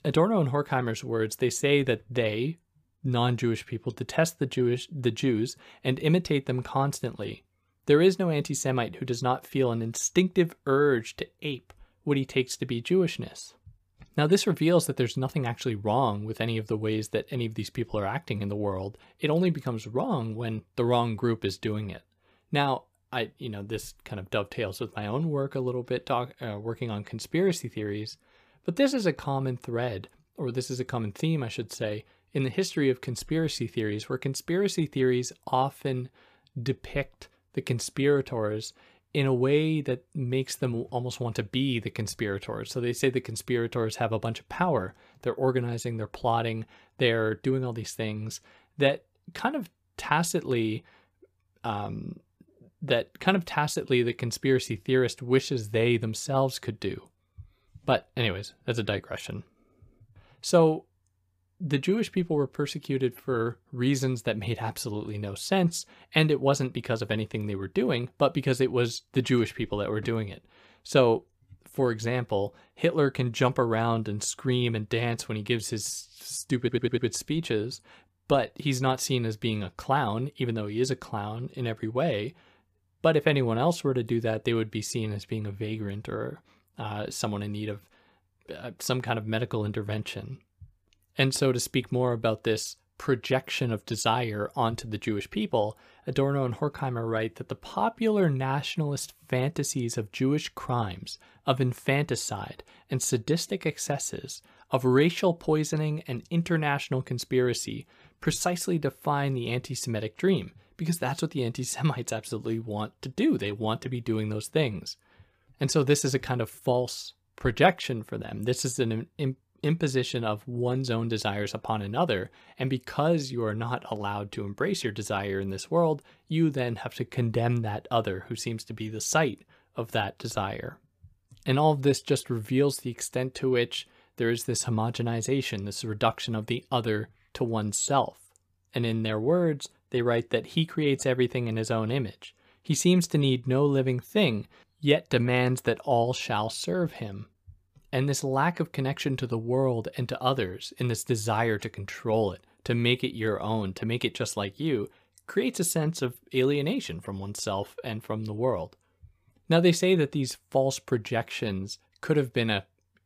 Adorno and Horkheimer's words, they say that they, non-Jewish people, detest the Jewish, the Jews, and imitate them constantly. There is no anti-Semite who does not feel an instinctive urge to ape what he takes to be Jewishness. Now this reveals that there's nothing actually wrong with any of the ways that any of these people are acting in the world. It only becomes wrong when the wrong group is doing it. Now I, you know, this kind of dovetails with my own work a little bit, talk, uh, working on conspiracy theories. But this is a common thread, or this is a common theme, I should say, in the history of conspiracy theories, where conspiracy theories often depict the conspirators in a way that makes them almost want to be the conspirators. So they say the conspirators have a bunch of power. They're organizing, they're plotting, they're doing all these things that kind of tacitly um that kind of tacitly the conspiracy theorist wishes they themselves could do. But anyways, that's a digression. So the Jewish people were persecuted for reasons that made absolutely no sense, and it wasn't because of anything they were doing, but because it was the Jewish people that were doing it. So, for example, Hitler can jump around and scream and dance when he gives his s- stupid speeches, but he's not seen as being a clown, even though he is a clown in every way. But if anyone else were to do that, they would be seen as being a vagrant or uh, someone in need of uh, some kind of medical intervention. And so, to speak more about this projection of desire onto the Jewish people, Adorno and Horkheimer write that the popular nationalist fantasies of Jewish crimes, of infanticide and sadistic excesses, of racial poisoning and international conspiracy precisely define the anti Semitic dream, because that's what the anti Semites absolutely want to do. They want to be doing those things. And so, this is a kind of false projection for them. This is an. Im- Imposition of one's own desires upon another, and because you are not allowed to embrace your desire in this world, you then have to condemn that other who seems to be the site of that desire. And all of this just reveals the extent to which there is this homogenization, this reduction of the other to oneself. And in their words, they write that he creates everything in his own image. He seems to need no living thing, yet demands that all shall serve him and this lack of connection to the world and to others and this desire to control it to make it your own to make it just like you creates a sense of alienation from oneself and from the world now they say that these false projections could have been a,